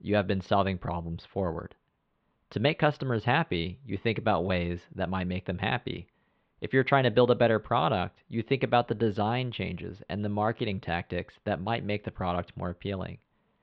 you have been solving problems forward. To make customers happy, you think about ways that might make them happy. If you're trying to build a better product, you think about the design changes and the marketing tactics that might make the product more appealing.